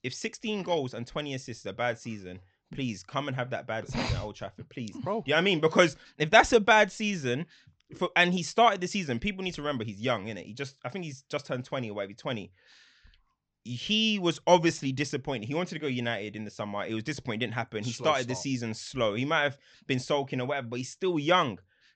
If 16 goals and 20 assists, are a bad season. Please come and have that bad season at Old Trafford, please. Bro, you know what I mean? Because if that's a bad season, for and he started the season, people need to remember he's young, isn't it? He just, I think he's just turned 20 or maybe 20. He was obviously disappointed. He wanted to go United in the summer, it was disappointed, didn't happen. He slow started the start. season slow, he might have been sulking or whatever, but he's still young.